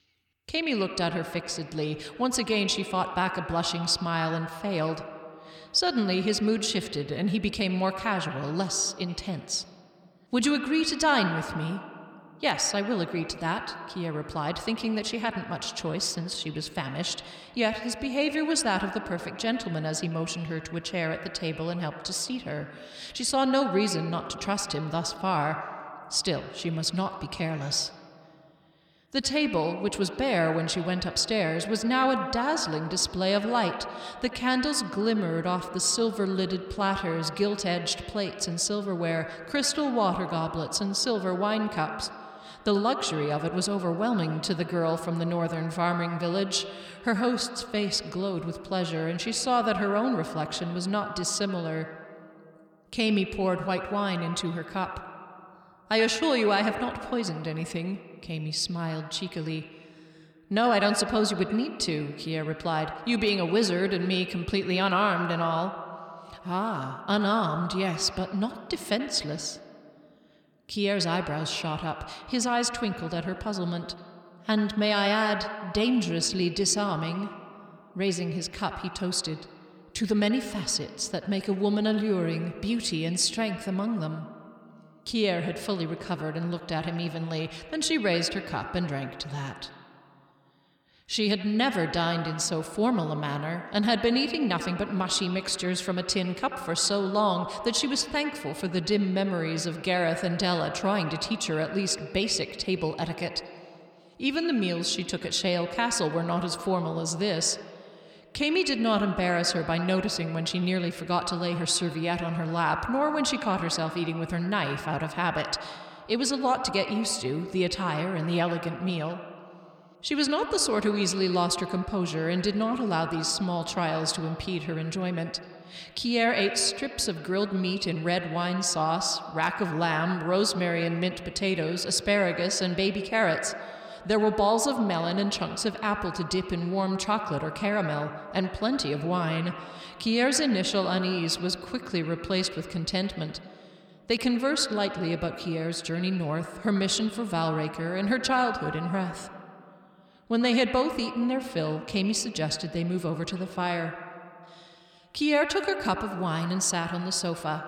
Camy looked at her fixedly. Once again, she fought back a blushing smile and failed. Suddenly, his mood shifted, and he became more casual, less intense. Would you agree to dine with me? "Yes, I will agree to that," Kia replied, thinking that she hadn't much choice since she was famished; yet his behavior was that of the perfect gentleman as he motioned her to a chair at the table and helped to seat her. She saw no reason not to trust him thus far; still she must not be careless the table which was bare when she went upstairs was now a dazzling display of light the candles glimmered off the silver lidded platters gilt edged plates and silverware crystal water goblets and silver wine cups the luxury of it was overwhelming to the girl from the northern farming village her host's face glowed with pleasure and she saw that her own reflection was not dissimilar camy poured white wine into her cup i assure you i have not poisoned anything. Camie smiled cheekily "no i don't suppose you would need to" kier replied "you being a wizard and me completely unarmed and all" "ah unarmed yes but not defenseless" kier's eyebrows shot up his eyes twinkled at her puzzlement "and may i add dangerously disarming" raising his cup he toasted "to the many facets that make a woman alluring beauty and strength among them" Pierre had fully recovered and looked at him evenly, then she raised her cup and drank to that. She had never dined in so formal a manner, and had been eating nothing but mushy mixtures from a tin cup for so long that she was thankful for the dim memories of Gareth and Della trying to teach her at least basic table etiquette. Even the meals she took at Shale Castle were not as formal as this. Amy did not embarrass her by noticing when she nearly forgot to lay her serviette on her lap, nor when she caught herself eating with her knife, out of habit; it was a lot to get used to, the attire and the elegant meal. She was not the sort who easily lost her composure, and did not allow these small trials to impede her enjoyment. Kier ate strips of grilled meat in red wine sauce, rack of lamb, rosemary and mint potatoes, asparagus and baby carrots. There were balls of melon and chunks of apple to dip in warm chocolate or caramel, and plenty of wine. Kier's initial unease was quickly replaced with contentment. They conversed lightly about Kier's journey north, her mission for Valraker, and her childhood in Rath. When they had both eaten their fill, Cami suggested they move over to the fire. Pierre took her cup of wine and sat on the sofa.